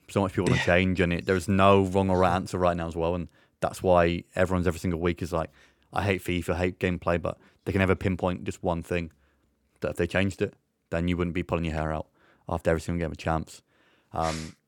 so much people want to yeah. change in it. There is no wrong or right answer right now as well, and that's why everyone's every single week is like, "I hate FIFA, I hate gameplay." But they can never pinpoint just one thing that if they changed it, then you wouldn't be pulling your hair out after every single game of champs. Um,